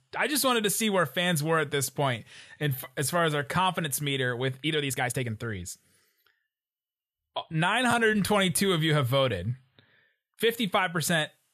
I just wanted to see where fans were at this point in f- as far as our confidence meter with either of these guys taking threes. 922 of you have voted. 55%